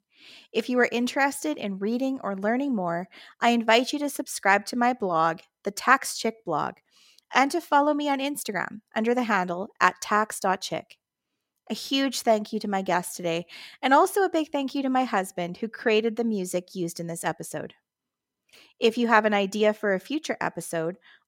If you are interested in reading or learning more, I invite you to subscribe to my blog, the Tax Chick Blog, and to follow me on Instagram under the handle at tax.chick. A huge thank you to my guest today, and also a big thank you to my husband who created the music used in this episode. If you have an idea for a future episode